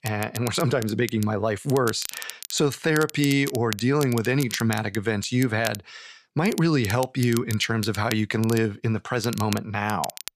and were sometimes making my life worse. So therapy or dealing with any traumatic events you've had might really help you in terms of how you can live in the present moment now.